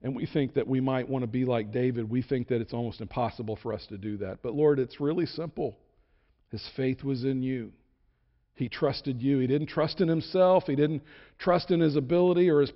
and we think that we might want to be like david we think that it's almost impossible for us to do that but lord it's really simple his faith was in you he trusted you he didn't trust in himself he didn't trust in his ability or his